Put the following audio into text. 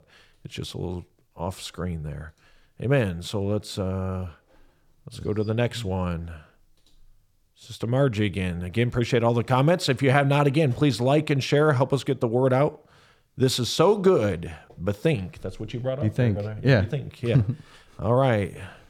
it's just a little off screen there. Amen. So let's uh let's go to the next one. Sister Margie again. Again, appreciate all the comments. If you have not, again, please like and share. Help us get the word out. This is so good. But think That's what you brought up. You there, think. I, yeah. You think? Yeah. all right.